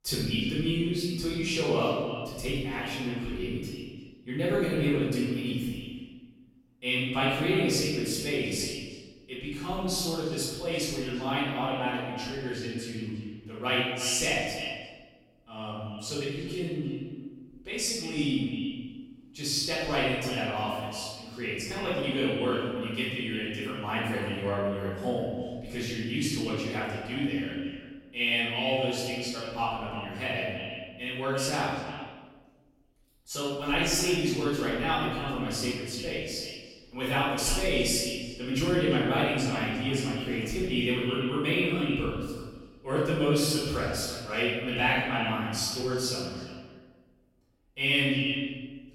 to meet the muse, until you show up to take action to create, you're never gonna be able to do anything. And by creating a sacred space, it becomes sort of this place where your mind automatically triggers into the right set um, so that you can basically just step right into that office and create. It's kind of like when you go to work, like when you get there, you're in a different mind frame than you are when you're at home because you're used to what you have to do there. And all those things start popping up in your head and it works out. So when I say these words right now, they come from my sacred space. And without the space, the majority of my writings and my ideas and my creativity, they would r- remain unbirthed, or at the most suppressed, right? in the back of my mind, stored somewhere. And